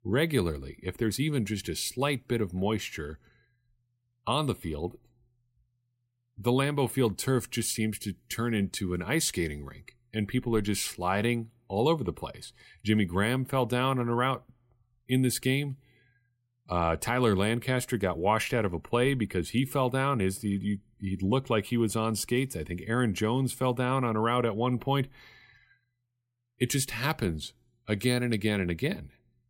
Regularly, if there's even just a slight bit of moisture on the field, the Lambeau Field turf just seems to turn into an ice skating rink, and people are just sliding all over the place. Jimmy Graham fell down on a route in this game. Uh, Tyler Lancaster got washed out of a play because he fell down. His, he, he looked like he was on skates. I think Aaron Jones fell down on a route at one point. It just happens again and again and again.